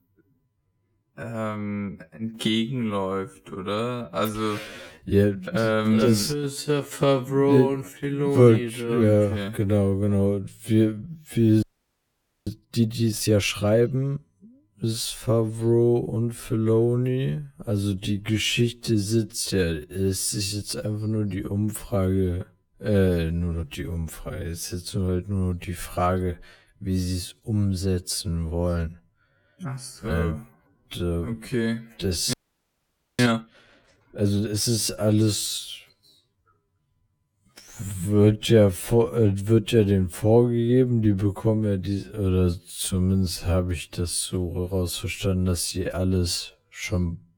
entgegenläuft, oder? Also, ja, ähm, das also ist ja Favreau ja, und Philoid Ja, okay. Genau, genau. Wir, wir, die, die es ja schreiben ist Favreau und feloni also die Geschichte sitzt ja, es ist jetzt einfach nur die Umfrage, äh, nur die Umfrage, es ist jetzt nur die Frage, wie sie es umsetzen wollen. Ach so, äh, de, okay, des, ja. Also es ist alles, wird ja wird ja denen vorgegeben, die bekommen ja, dies, oder zumindest habe ich das so herausverstanden, dass sie alles schon